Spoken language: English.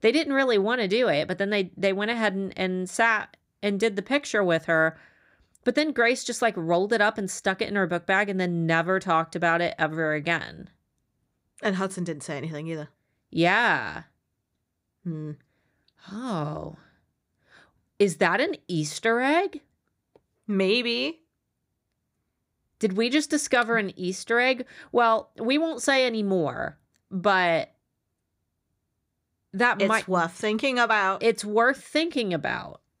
they didn't really want to do it but then they they went ahead and and sat and did the picture with her but then grace just like rolled it up and stuck it in her book bag and then never talked about it ever again and hudson didn't say anything either yeah hmm oh is that an Easter egg? Maybe. Did we just discover an Easter egg? Well, we won't say any more. But that it's might- worth thinking about. It's worth thinking about